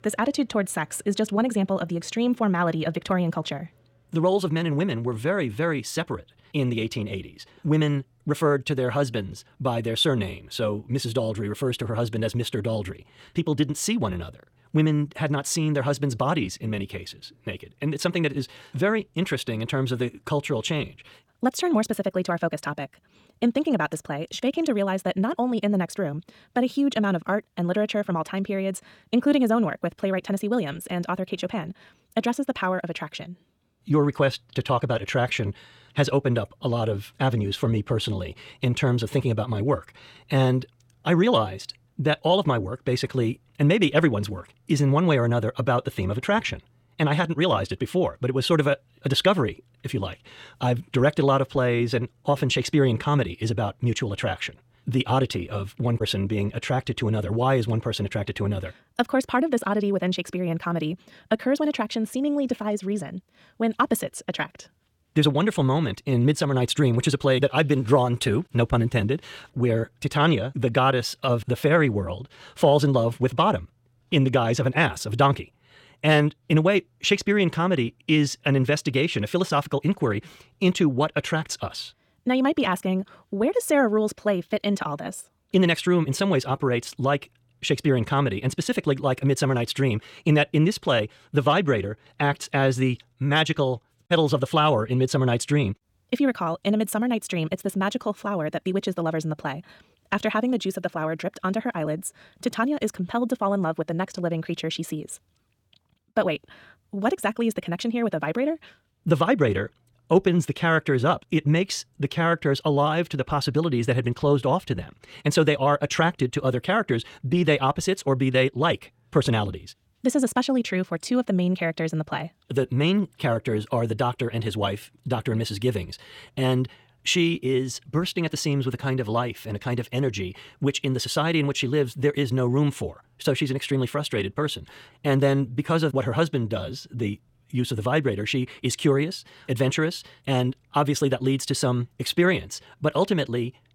this attitude towards sex is just one example of the extreme formality of Victorian culture. The roles of men and women were very, very separate in the 1880s. Women, Referred to their husbands by their surname, so Mrs. Daldry refers to her husband as Mr. Daldry. People didn't see one another. Women had not seen their husbands' bodies in many cases, naked, and it's something that is very interesting in terms of the cultural change. Let's turn more specifically to our focus topic. In thinking about this play, Shvey came to realize that not only in the next room. But a huge amount of art and literature from all time periods, including his own work with playwright Tennessee Williams and author Kate Chopin, addresses the power of attraction. Your request to talk about attraction has opened up a lot of avenues for me personally in terms of thinking about my work. And I realized that all of my work, basically, and maybe everyone's work, is in one way or another about the theme of attraction. And I hadn't realized it before, but it was sort of a, a discovery, if you like. I've directed a lot of plays, and often Shakespearean comedy is about mutual attraction the oddity of one person being attracted to another. Why is one person attracted to another? Of course, part of this oddity within Shakespearean comedy occurs when attraction seemingly defies reason. When opposites attract. There's a wonderful moment in Midsummer Night's Dream, which is a play that I've been drawn to, no pun intended, where Titania, the goddess of the fairy world, falls in love with Bottom in the guise of an ass, of a donkey. And in a way, Shakespearean comedy is an investigation, a philosophical inquiry into what attracts us. Now, you might be asking, where does Sarah Rule's play fit into all this? In the Next Room, in some ways, operates like Shakespearean comedy, and specifically like A Midsummer Night's Dream, in that in this play, the vibrator acts as the magical petals of the flower in Midsummer Night's Dream. If you recall, in A Midsummer Night's Dream, it's this magical flower that bewitches the lovers in the play. After having the juice of the flower dripped onto her eyelids, Titania is compelled to fall in love with the next living creature she sees. But wait, what exactly is the connection here with a vibrator? The vibrator opens the characters up, it makes the characters alive to the possibilities that had been closed off to them. And so they are attracted to other characters, be they opposites or be they like personalities. This is especially true for two of the main characters in the play. The main characters are the doctor and his wife, Dr. and Mrs. Givings. And she is bursting at the seams with a kind of life and a kind of energy which in the society in which she lives there is no room for. So she's an extremely frustrated person. And then because of what her husband does, the Use of the vibrator. She is curious, adventurous, and obviously that leads to some experience. But ultimately,